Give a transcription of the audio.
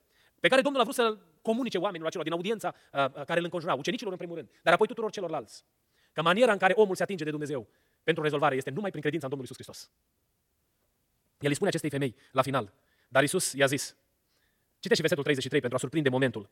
pe care Domnul a vrut să-l comunice oamenilor acelor, din audiența care îl înconjura, ucenicilor, în primul rând, dar apoi tuturor celorlalți. Că maniera în care omul se atinge de Dumnezeu pentru rezolvare este numai prin credința în Domnul Iisus Hristos. El îi spune acestei femei la final, dar Iisus i-a zis, citește și versetul 33 pentru a surprinde momentul.